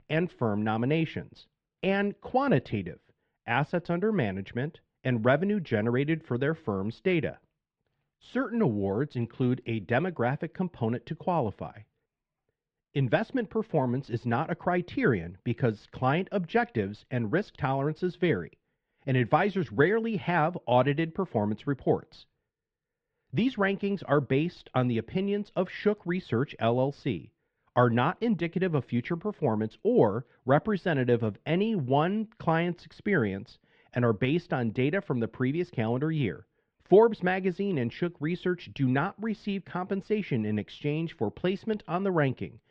and firm nominations, and quantitative assets under management and revenue generated for their firm's data. Certain awards include a demographic component to qualify. Investment performance is not a criterion because client objectives and risk tolerances vary, and advisors rarely have audited performance reports. These rankings are based on the opinions of Shook Research LLC, are not indicative of future performance or representative of any one client's experience, and are based on data from the previous calendar year. Forbes Magazine and Shook Research do not receive compensation in exchange for placement on the ranking.